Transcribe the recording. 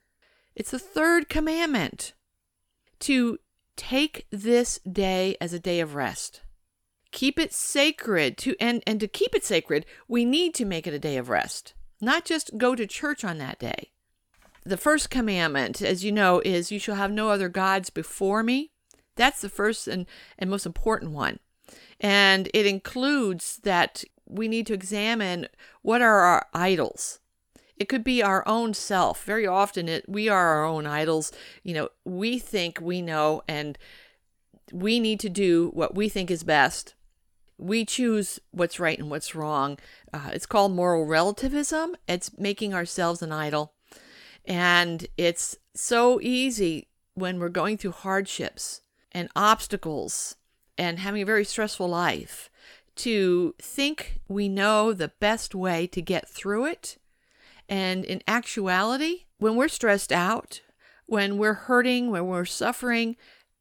it's the third commandment to take this day as a day of rest keep it sacred to and, and to keep it sacred we need to make it a day of rest not just go to church on that day the first commandment as you know is you shall have no other gods before me that's the first and, and most important one. And it includes that we need to examine what are our idols. It could be our own self. Very often it, we are our own idols. You know, we think we know, and we need to do what we think is best. We choose what's right and what's wrong. Uh, it's called moral relativism. It's making ourselves an idol. And it's so easy when we're going through hardships. And obstacles and having a very stressful life to think we know the best way to get through it. And in actuality, when we're stressed out, when we're hurting, when we're suffering,